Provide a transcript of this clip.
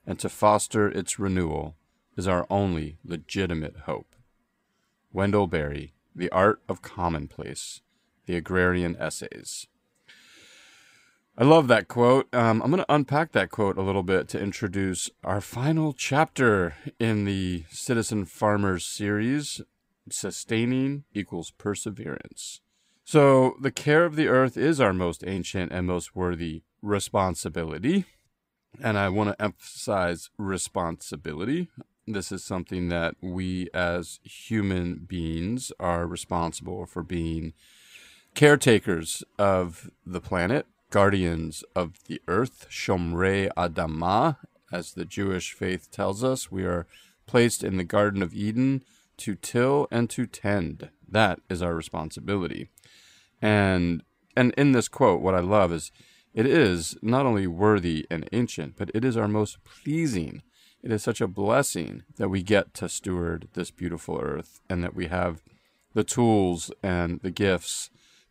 and to foster its renewal is our only legitimate hope. Wendell Berry, The Art of Commonplace, The Agrarian Essays. I love that quote. Um, I'm going to unpack that quote a little bit to introduce our final chapter in the Citizen Farmers series Sustaining Equals Perseverance. So the care of the earth is our most ancient and most worthy responsibility, and I want to emphasize responsibility. This is something that we as human beings are responsible for being caretakers of the planet, guardians of the earth. Shomrei Adama, as the Jewish faith tells us, we are placed in the Garden of Eden to till and to tend. That is our responsibility and And, in this quote, what I love is it is not only worthy and ancient, but it is our most pleasing it is such a blessing that we get to steward this beautiful earth, and that we have the tools and the gifts